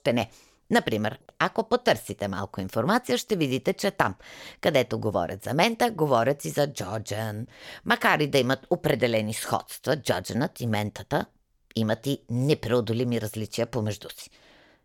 не. Например, ако потърсите малко информация, ще видите, че там, където говорят за мента, говорят и за Джоджен. Макар и да имат определени сходства, Джодженът и ментата имат и непреодолими различия помежду си.